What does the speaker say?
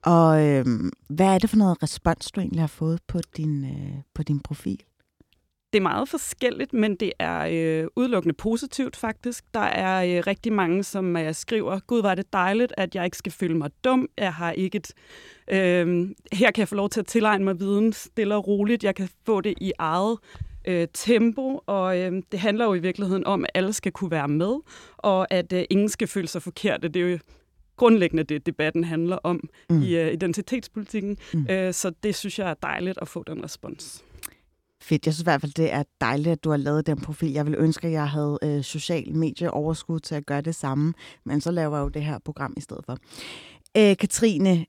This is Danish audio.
Og øh, hvad er det for noget respons, du egentlig har fået på din, på din profil? Det er meget forskelligt, men det er øh, udelukkende positivt faktisk. Der er øh, rigtig mange, som øh, skriver, Gud, var det dejligt, at jeg ikke skal føle mig dum, jeg har ikke. Et, øh, her kan jeg få lov til at tilegne mig viden stille og roligt, jeg kan få det i eget øh, tempo. Og øh, Det handler jo i virkeligheden om, at alle skal kunne være med, og at øh, ingen skal føle sig forkert. Det er jo grundlæggende det, debatten handler om mm. i øh, identitetspolitikken. Mm. Øh, så det synes jeg er dejligt at få den respons. Fedt. Jeg synes i hvert fald, det er dejligt, at du har lavet den profil. Jeg vil ønske, at jeg havde øh, social medie overskud til at gøre det samme, men så laver jeg jo det her program i stedet for. Øh, Katrine,